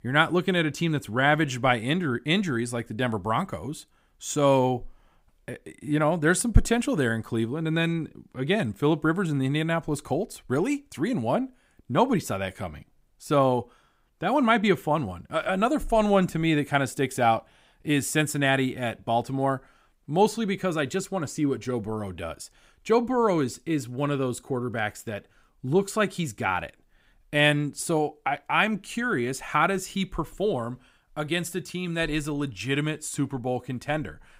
you're not looking at a team that's ravaged by in- injuries like the denver broncos so you know there's some potential there in cleveland and then again philip rivers and the indianapolis colts really three and one nobody saw that coming so that one might be a fun one uh, another fun one to me that kind of sticks out is cincinnati at baltimore mostly because i just want to see what joe burrow does joe burrow is, is one of those quarterbacks that looks like he's got it and so I, i'm curious how does he perform against a team that is a legitimate super bowl contender